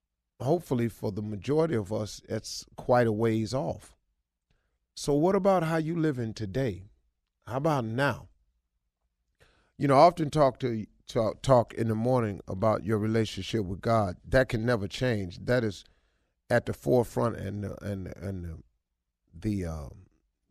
hopefully for the majority of us, it's quite a ways off. So, what about how you live in today? How about now? You know, I often talk to talk in the morning about your relationship with God—that can never change. That is at the forefront and the, and and the the, um,